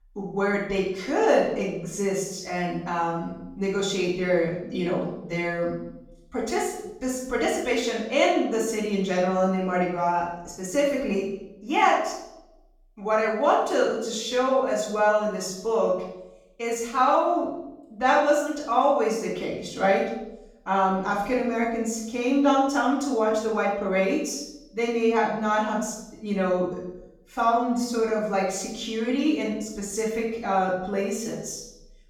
where they could exist and um negotiate their you know their particip- participation in the city in general and in Mardi Gras specifically. yet what I want to, to show as well in this book is how that wasn't always the case, right? Um, African Americans came downtown to watch the white parades. they may have not have you know found sort of like security in specific uh, places.